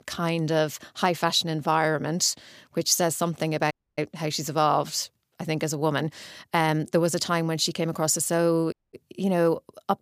kind of high fashion environment, which says something about how she's evolved, I think, as a woman. Um, there was a time when she came across as so, you know,